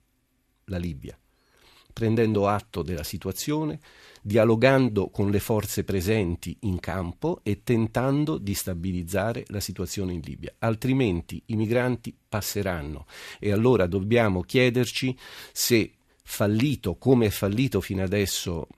la Libia prendendo atto della situazione, dialogando con le forze presenti in campo e tentando di stabilizzare la situazione in Libia, altrimenti i migranti passeranno e allora dobbiamo chiederci se fallito come è fallito fino adesso